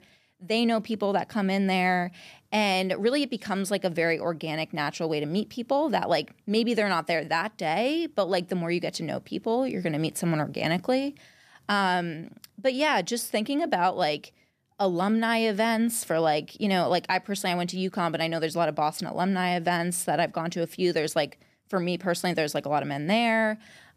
they know people that come in there. And really, it becomes like a very organic, natural way to meet people that like maybe they're not there that day, but like the more you get to know people, you're gonna meet someone organically. Um, but yeah, just thinking about like, Alumni events for like you know like I personally I went to UConn but I know there's a lot of Boston alumni events that I've gone to a few there's like for me personally there's like a lot of men there